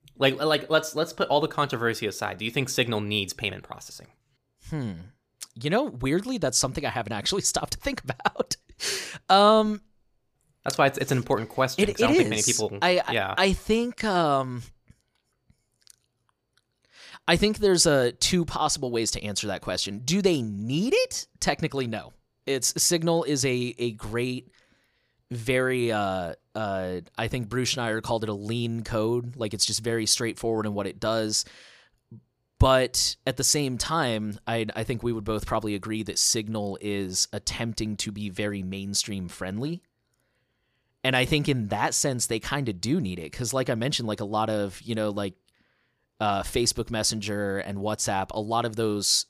Like, like, let's let's put all the controversy aside. Do you think Signal needs payment processing? Hmm. You know, weirdly, that's something I haven't actually stopped to think about. Um, that's why it's, it's an important question. It, it I don't is. Think many people. I, yeah. I, I think. Um. I think there's a uh, two possible ways to answer that question. Do they need it? Technically, no. It's Signal is a a great. Very, uh, uh, I think Bruce Schneier called it a lean code. Like it's just very straightforward in what it does. But at the same time, I, I think we would both probably agree that Signal is attempting to be very mainstream friendly. And I think in that sense, they kind of do need it. Because, like I mentioned, like a lot of, you know, like uh, Facebook Messenger and WhatsApp, a lot of those